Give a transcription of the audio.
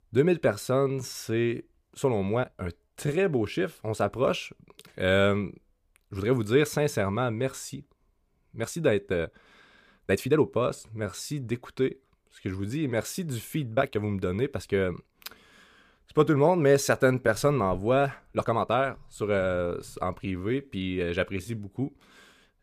2000 personnes, c'est selon moi un très beau chiffre, on s'approche. Euh, je voudrais vous dire sincèrement merci. Merci d'être, euh, d'être fidèle au poste, merci d'écouter ce que je vous dis, Et merci du feedback que vous me donnez parce que... C'est pas tout le monde, mais certaines personnes m'envoient leurs commentaires sur, euh, en privé, puis euh, j'apprécie beaucoup.